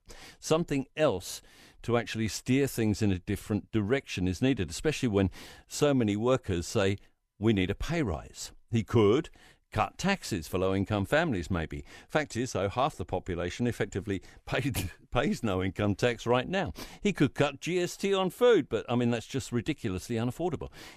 Something else to actually steer things in a different direction is needed, especially when so many workers say we need a pay rise. He could. Cut taxes for low income families, maybe. Fact is, though, half the population effectively paid, pays no income tax right now. He could cut GST on food, but I mean, that's just ridiculously unaffordable.